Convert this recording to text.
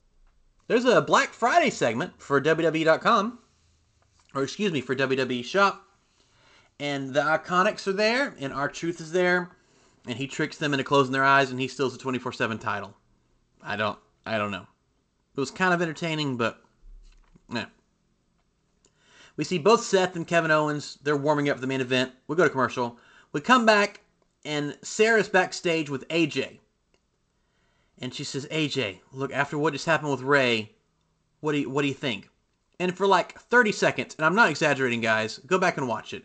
There's a Black Friday segment for WWE.com, or excuse me, for WWE Shop, and the iconics are there, and our truth is there. And he tricks them into closing their eyes and he steals the twenty four seven title. I don't I don't know. It was kind of entertaining, but eh. Yeah. We see both Seth and Kevin Owens, they're warming up for the main event. We go to commercial. We come back and Sarah's backstage with AJ. And she says, AJ, look after what just happened with Ray, what do you what do you think? And for like thirty seconds, and I'm not exaggerating, guys, go back and watch it.